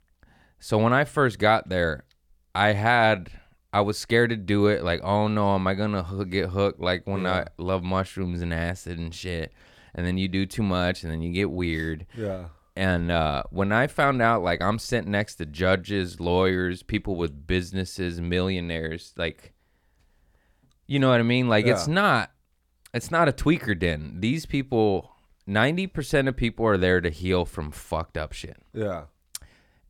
so when i first got there i had i was scared to do it like oh no am i gonna get hooked like when yeah. i love mushrooms and acid and shit and then you do too much and then you get weird yeah and uh, when i found out like i'm sitting next to judges lawyers people with businesses millionaires like you know what i mean like yeah. it's not it's not a tweaker den these people Ninety percent of people are there to heal from fucked up shit. Yeah.